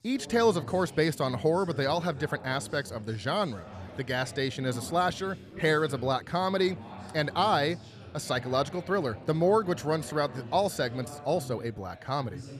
each tale is, of course, based on horror, but they all have different aspects of the genre. The gas station is a slasher, Hair is a black comedy, and I. A psychological thriller. The morgue, which runs throughout all segments, is also a black comedy.